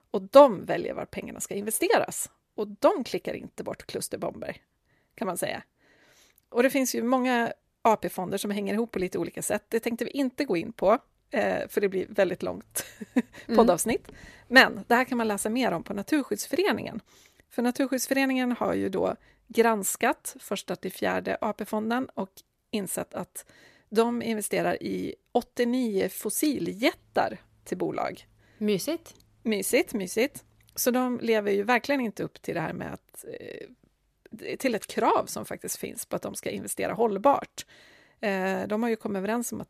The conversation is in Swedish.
Och De väljer var pengarna ska investeras. Och De klickar inte bort klusterbomber, kan man säga. Och Det finns ju många AP-fonder som hänger ihop på lite olika sätt. Det tänkte vi inte gå in på för det blir väldigt långt poddavsnitt. Mm. Men det här kan man läsa mer om på Naturskyddsföreningen. För Naturskyddsföreningen har ju då granskat Första till Fjärde AP-fonden och insett att de investerar i 89 fossiljättar till bolag. Mysigt. Mysigt, mysigt. Så de lever ju verkligen inte upp till det här med att... Till ett krav som faktiskt finns på att de ska investera hållbart. De har ju kommit överens om